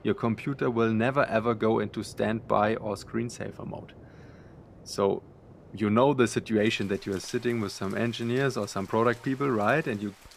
your computer will never ever go into standby or screensaver mode. So you know the situation that you are sitting with some engineers or some product people, right? And